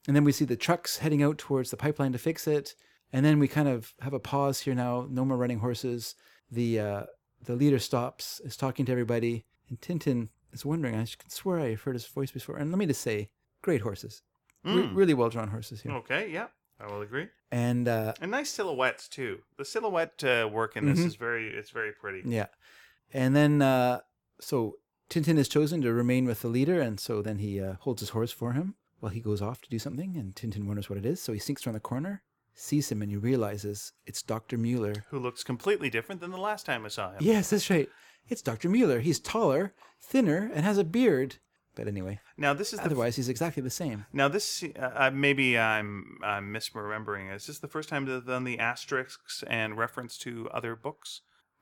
And then we see the trucks heading out towards the pipeline to fix it. And then we kind of have a pause here now. No more running horses. The, uh, the leader stops, is talking to everybody. And Tintin is wondering, I swear I've heard his voice before. And let me just say, great horses. Mm. R- really well drawn horses here. Okay, yeah, I will agree. And uh, and nice silhouettes too. The silhouette uh, work in this mm-hmm. is very, it's very pretty. Yeah, and then uh, so Tintin is chosen to remain with the leader, and so then he uh, holds his horse for him while he goes off to do something. And Tintin wonders what it is. So he sinks around the corner, sees him, and he realizes it's Doctor Mueller who looks completely different than the last time I saw him. Yes, that's right. It's Doctor Mueller. He's taller, thinner, and has a beard. But Anyway, now this is otherwise f- he's exactly the same. Now, this, I uh, maybe I'm, I'm misremembering. Is this the first time they've done the asterisks and reference to other books?